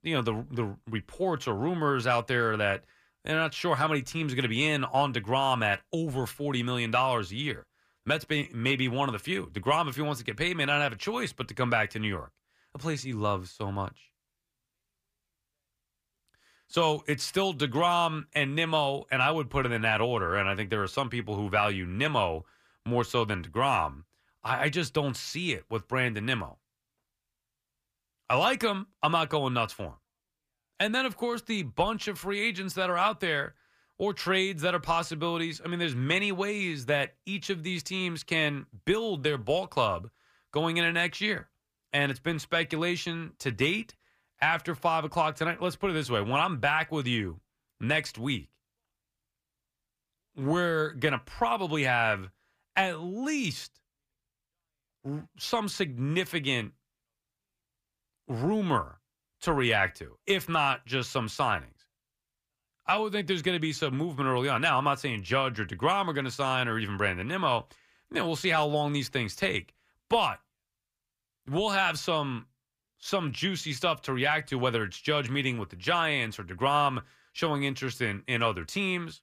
you know the the reports or rumors out there are that they're not sure how many teams are going to be in on Degrom at over forty million dollars a year. The Mets may be one of the few. Degrom, if he wants to get paid, may not have a choice but to come back to New York, a place he loves so much so it's still DeGrom and nimmo and i would put it in that order and i think there are some people who value nimmo more so than DeGrom. I, I just don't see it with brandon nimmo i like him i'm not going nuts for him and then of course the bunch of free agents that are out there or trades that are possibilities i mean there's many ways that each of these teams can build their ball club going into next year and it's been speculation to date after five o'clock tonight, let's put it this way. When I'm back with you next week, we're going to probably have at least some significant rumor to react to, if not just some signings. I would think there's going to be some movement early on. Now, I'm not saying Judge or DeGrom are going to sign or even Brandon Nimmo. Then you know, we'll see how long these things take. But we'll have some. Some juicy stuff to react to, whether it's Judge meeting with the Giants or Degrom showing interest in, in other teams.